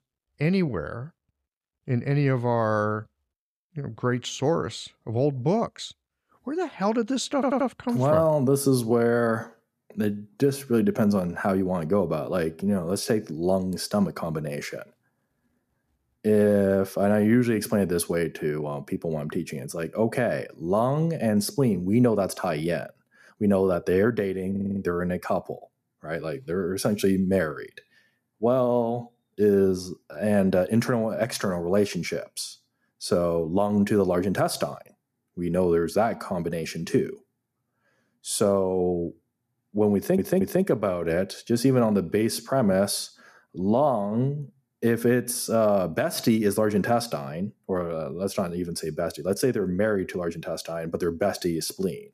anywhere in any of our. You know, great source of old books. Where the hell did this stuff come well, from? Well, this is where it just really depends on how you want to go about. It. Like, you know, let's take lung stomach combination. If, and I usually explain it this way to um, people when I'm teaching, it, it's like, okay, lung and spleen, we know that's Tai in. We know that they're dating, they're in a couple, right? Like, they're essentially married. Well, is, and uh, internal, external relationships. So, lung to the large intestine, we know there's that combination too. So, when we think about it, just even on the base premise, lung, if it's uh, bestie is large intestine, or uh, let's not even say bestie, let's say they're married to large intestine, but their bestie is spleen,